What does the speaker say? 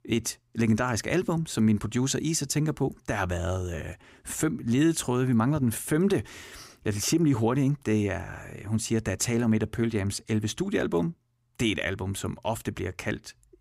et legendarisk album, som min producer Isa tænker på. Der har været øh, fem ledetråde, vi mangler den femte. Jeg vil lige lige hurtigt. Ikke? Det er, hun siger, at der er tale om et af Jam's 11-studiealbum. Det er et album, som ofte bliver kaldt